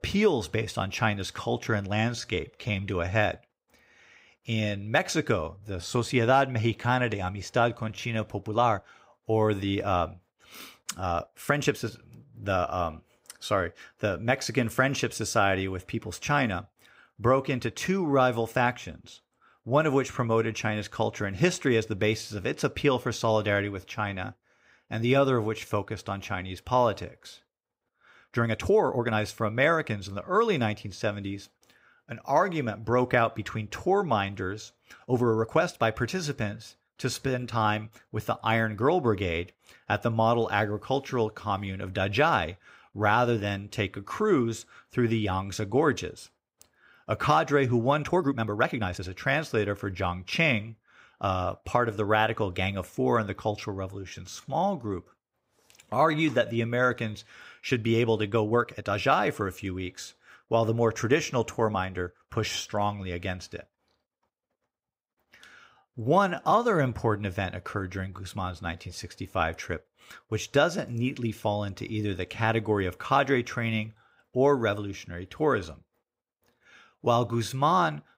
based on China's culture and landscape came to a head. In Mexico, the Sociedad Mexicana de Amistad con China Popular or the uh, uh, Friendships the um sorry the mexican friendship society with people's china broke into two rival factions one of which promoted china's culture and history as the basis of its appeal for solidarity with china and the other of which focused on chinese politics during a tour organized for americans in the early 1970s an argument broke out between tour minders over a request by participants to spend time with the Iron Girl Brigade at the model agricultural commune of Dajai, rather than take a cruise through the Yangtze Gorges. A cadre who one tour group member recognized as a translator for Zhang Qing, uh, part of the radical Gang of Four and the Cultural Revolution small group, argued that the Americans should be able to go work at Dajai for a few weeks, while the more traditional tourminder pushed strongly against it. One other important event occurred during Guzman's 1965 trip, which doesn't neatly fall into either the category of cadre training or revolutionary tourism. While Guzman